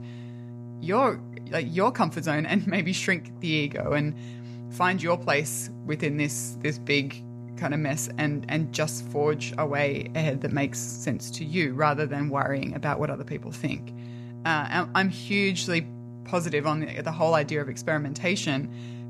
your like your comfort zone and maybe shrink the ego and find your place within this this big kind of mess and and just forge a way ahead that makes sense to you rather than worrying about what other people think uh, I'm hugely positive on the, the whole idea of experimentation